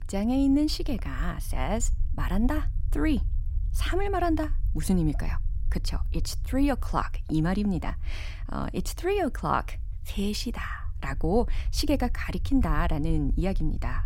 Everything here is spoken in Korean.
있는 시계가 says 말한다. 3, 3을 말한다. 무슨 의미일까요? 그쵸, It's 3 o'clock. 이 말입니다. Uh, it's 3 o'clock. 3시다. 라고, 시계가 가리킨다, 라는 이야기입니다.